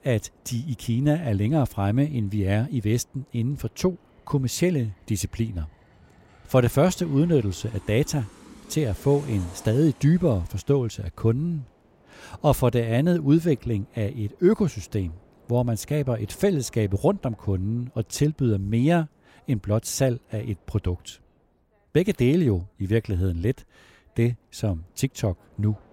at de i Kina er længere fremme end vi er i Vesten inden for to kommersielle discipliner. For det første udnyttelse af data til at få en stadig dybere forståelse af kunden, og for det andet udvikling af et økosystem, hvor man skaber et fællesskab rundt om kunden og tilbyder mere end blot salg af et produkt. Begge dele jo i virkeligheden lidt det, som TikTok nu